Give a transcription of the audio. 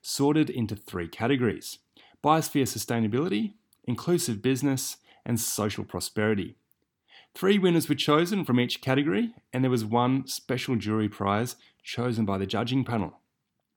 sorted into three categories biosphere sustainability, inclusive business, and social prosperity. Three winners were chosen from each category, and there was one special jury prize chosen by the judging panel.